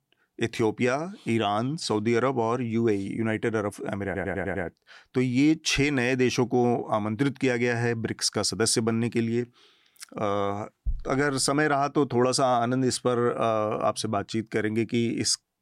Ethiopia Iran Saudi अरब और UAE United Arab अमीरात। तो ये छह नए देशों को आमंत्रित किया गया है ब्रिक्स का सदस्य बनने के लिए आ, अगर समय रहा तो थोड़ा सा आनंद इस पर आपसे बातचीत करेंगे कि इस